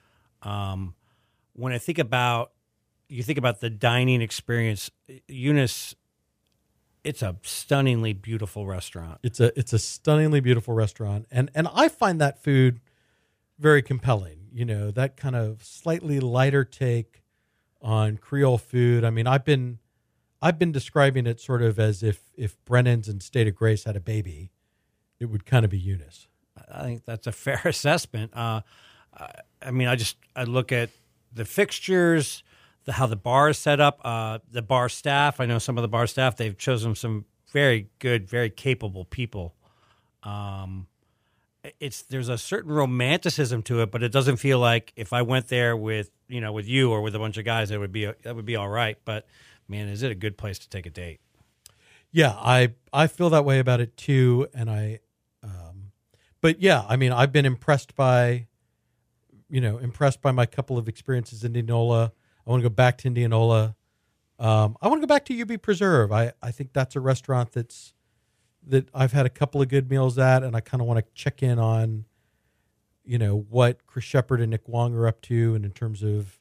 Um, when I think about you think about the dining experience, Eunice. It's a stunningly beautiful restaurant. It's a it's a stunningly beautiful restaurant, and and I find that food very compelling. You know that kind of slightly lighter take on Creole food. I mean i've been I've been describing it sort of as if, if Brennan's and State of Grace had a baby, it would kind of be Eunice. I think that's a fair assessment. Uh, I mean, I just I look at the fixtures. How the bar is set up, uh, the bar staff, I know some of the bar staff, they've chosen some very good, very capable people. Um, it's there's a certain romanticism to it, but it doesn't feel like if I went there with you know with you or with a bunch of guys, it would be a, that would be all right. But man, is it a good place to take a date? Yeah, I I feel that way about it too. And I um, but yeah, I mean I've been impressed by you know, impressed by my couple of experiences in Enola. I want to go back to Indianola. Um, I want to go back to UB Preserve. I, I think that's a restaurant that's that I've had a couple of good meals at, and I kind of want to check in on, you know, what Chris Shepard and Nick Wong are up to, and in terms of